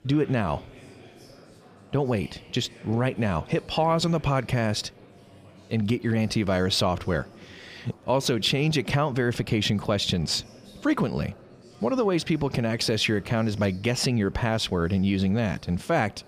do it now. Don't wait, just right now. Hit pause on the podcast. And get your antivirus software. Also, change account verification questions frequently. One of the ways people can access your account is by guessing your password and using that. In fact,